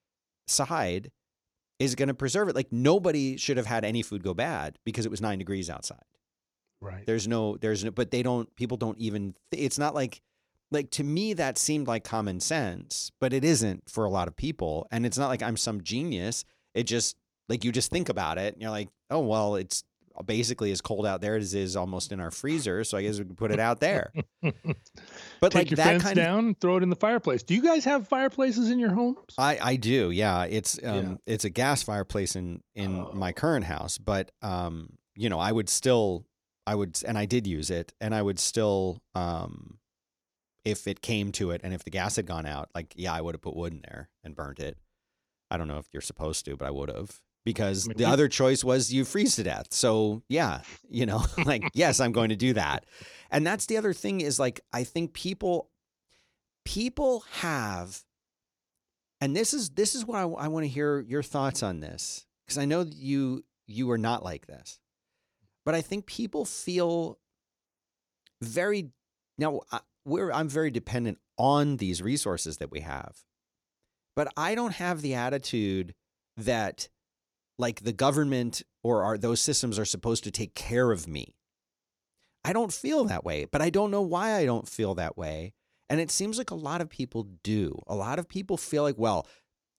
side is gonna preserve it like nobody should have had any food go bad because it was nine degrees outside right there's no there's no but they don't people don't even th- it's not like like to me that seemed like common sense but it isn't for a lot of people and it's not like i'm some genius it just like you just think about it and you're like oh well it's basically as cold out there as it is almost in our freezer so i guess we can put it out there but Take like your that fence kind down of down throw it in the fireplace do you guys have fireplaces in your homes i i do yeah it's um yeah. it's a gas fireplace in in uh, my current house but um you know i would still i would and i did use it and i would still um if it came to it, and if the gas had gone out, like yeah, I would have put wood in there and burnt it. I don't know if you're supposed to, but I would have because the other choice was you freeze to death. So yeah, you know, like yes, I'm going to do that. And that's the other thing is like I think people, people have, and this is this is what I, I want to hear your thoughts on this because I know that you you are not like this, but I think people feel very now. I, we're, i'm very dependent on these resources that we have but i don't have the attitude that like the government or our, those systems are supposed to take care of me i don't feel that way but i don't know why i don't feel that way and it seems like a lot of people do a lot of people feel like well